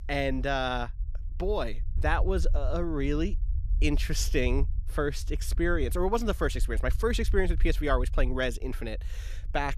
and uh, boy, that was a really interesting first experience, or it wasn't the first experience. My first experience with PSVR was playing Res Infinite